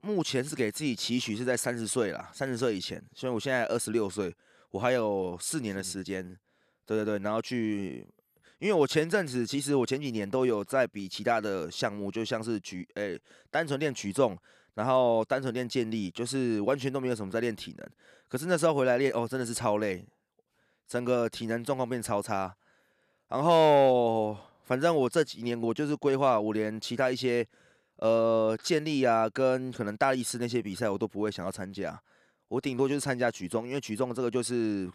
目前是给自己期许是在三十岁啦，三十岁以前。所以我现在二十六岁，我还有四年的时间、嗯。对对对，然后去。因为我前阵子，其实我前几年都有在比其他的项目，就像是举，诶、欸、单纯练举重，然后单纯练健力，就是完全都没有什么在练体能。可是那时候回来练，哦，真的是超累，整个体能状况变超差。然后，反正我这几年，我就是规划，我连其他一些，呃，健力啊，跟可能大力士那些比赛，我都不会想要参加。我顶多就是参加举重，因为举重这个就是